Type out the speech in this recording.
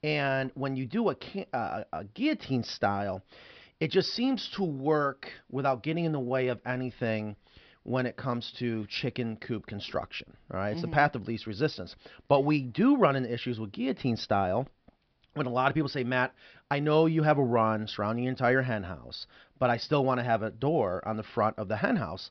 And when you do a, a, a guillotine style, it just seems to work without getting in the way of anything when it comes to chicken coop construction. All right, it's mm-hmm. the path of least resistance. But we do run into issues with guillotine style. When a lot of people say, Matt, I know you have a run surrounding the entire hen house, but I still want to have a door on the front of the hen house.